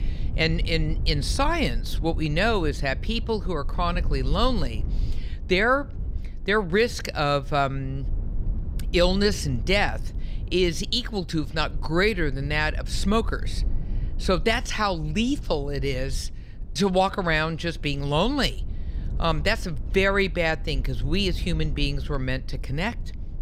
And in in science, what we know is that people who are chronically lonely, their their risk of um, illness and death is equal to, if not greater than, that of smokers so that's how lethal it is to walk around just being lonely um, that's a very bad thing because we as human beings were meant to connect